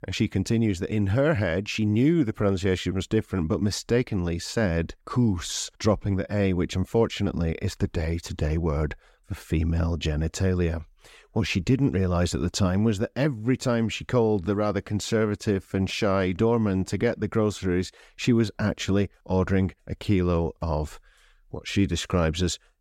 And she continues that in her head, she knew the pronunciation was different, but mistakenly said kous, dropping the A, which unfortunately is the day to day word. For female genitalia. What she didn't realize at the time was that every time she called the rather conservative and shy doorman to get the groceries, she was actually ordering a kilo of what she describes as